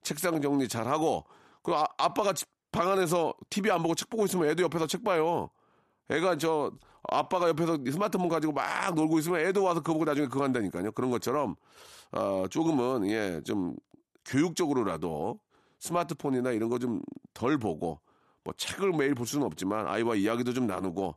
책상 정리 잘하고 그 아빠가 방 안에서 TV 안 보고 책 보고 있으면 애도 옆에서 책 봐요. 애가 저, 아빠가 옆에서 스마트폰 가지고 막 놀고 있으면 애도 와서 그거 보고 나중에 그거 한다니까요. 그런 것처럼, 어 조금은, 예, 좀, 교육적으로라도 스마트폰이나 이런 거좀덜 보고, 뭐, 책을 매일 볼 수는 없지만, 아이와 이야기도 좀 나누고,